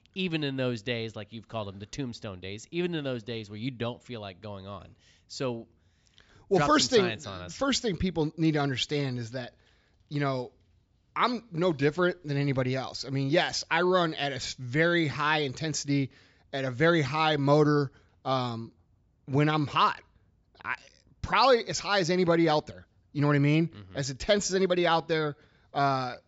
even in those days like you've called them the tombstone days even in those days where you don't feel like going on so well first thing first thing people need to understand is that you know I'm no different than anybody else I mean yes I run at a very high intensity at a very high motor um, when I'm hot I Probably as high as anybody out there. You know what I mean? Mm-hmm. As intense as anybody out there